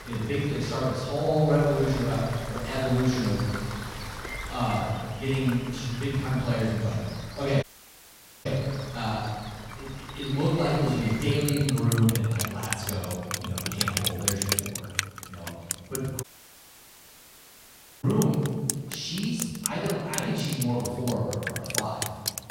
The big th- They started this whole revolution about or evolution of uh getting just big time players and playing. Okay. Uh, it, it looked like it was gonna be Daly and Groom and like Latsko, you know, and Campbell. There's your four. You know. But Groom, she's I don't I think she's more of a four or, or a five.